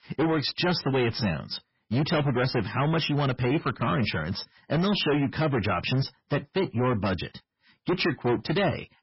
it works just the way it sounds. You tell Progressive how much you want to pay for car insurance, and they'll show you coverage options that fit your budget. Get your quote today